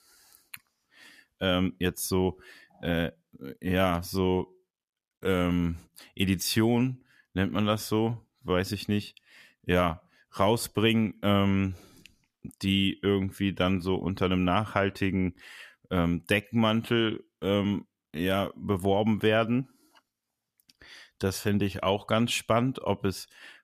jetzt so äh, ja so ähm, Edition nennt man das so weiß ich nicht ja rausbringen ähm, die irgendwie dann so unter einem nachhaltigen ähm, Deckmantel ähm, ja beworben werden das finde ich auch ganz spannend ob es